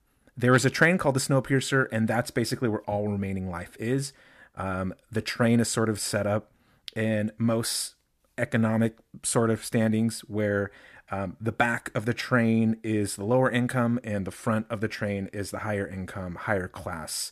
There is a train called the Snow Piercer, and that's basically where all remaining life is. Um, the train is sort of set up, and most Economic sort of standings where um, the back of the train is the lower income and the front of the train is the higher income, higher class.